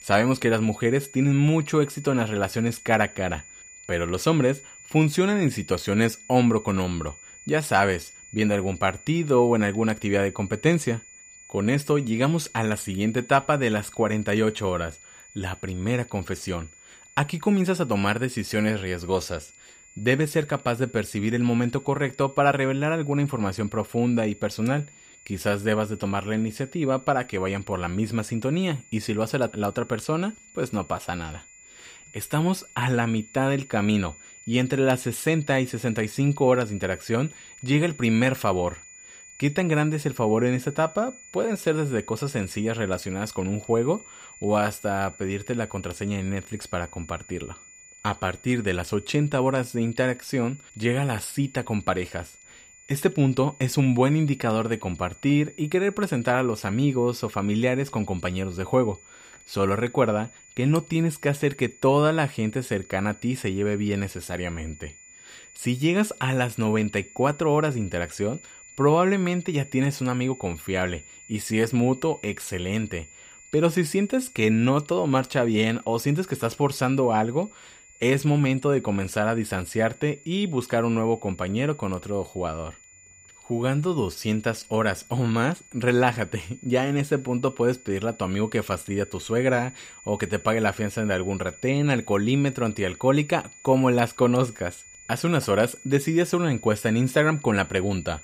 Sabemos que las mujeres tienen mucho éxito en las relaciones cara a cara, pero los hombres funcionan en situaciones hombro con hombro, ya sabes, viendo algún partido o en alguna actividad de competencia. Con esto llegamos a la siguiente etapa de las cuarenta y ocho horas, la primera confesión. Aquí comienzas a tomar decisiones riesgosas. Debes ser capaz de percibir el momento correcto para revelar alguna información profunda y personal. Quizás debas de tomar la iniciativa para que vayan por la misma sintonía y si lo hace la, la otra persona, pues no pasa nada. Estamos a la mitad del camino y entre las 60 y 65 horas de interacción llega el primer favor. Qué tan grande es el favor en esta etapa? Pueden ser desde cosas sencillas relacionadas con un juego o hasta pedirte la contraseña de Netflix para compartirlo. A partir de las 80 horas de interacción llega la cita con parejas. Este punto es un buen indicador de compartir y querer presentar a los amigos o familiares con compañeros de juego. Solo recuerda que no tienes que hacer que toda la gente cercana a ti se lleve bien necesariamente. Si llegas a las 94 horas de interacción, probablemente ya tienes un amigo confiable y si es mutuo, excelente. Pero si sientes que no todo marcha bien o sientes que estás forzando algo, es momento de comenzar a distanciarte y buscar un nuevo compañero con otro jugador. Jugando 200 horas o más, relájate. Ya en ese punto puedes pedirle a tu amigo que fastidie a tu suegra o que te pague la fianza de algún retén, alcoholímetro, antialcohólica, como las conozcas. Hace unas horas decidí hacer una encuesta en Instagram con la pregunta